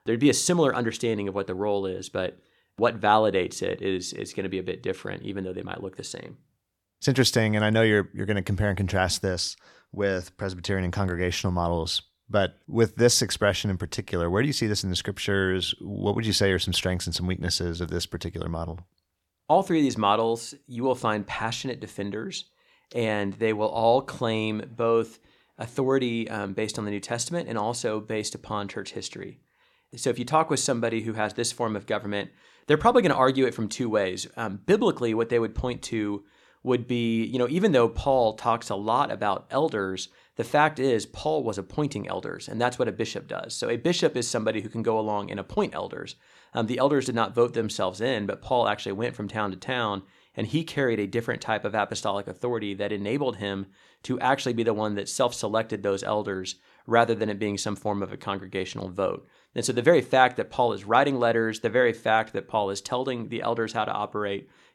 There'd be a similar understanding of what the role is, but. What validates it is, is going to be a bit different, even though they might look the same. It's interesting, and I know you're, you're going to compare and contrast this with Presbyterian and congregational models, but with this expression in particular, where do you see this in the scriptures? What would you say are some strengths and some weaknesses of this particular model? All three of these models, you will find passionate defenders, and they will all claim both authority um, based on the New Testament and also based upon church history so if you talk with somebody who has this form of government they're probably going to argue it from two ways um, biblically what they would point to would be you know even though paul talks a lot about elders the fact is paul was appointing elders and that's what a bishop does so a bishop is somebody who can go along and appoint elders um, the elders did not vote themselves in but paul actually went from town to town and he carried a different type of apostolic authority that enabled him to actually be the one that self-selected those elders rather than it being some form of a congregational vote and so the very fact that paul is writing letters the very fact that paul is telling the elders how to operate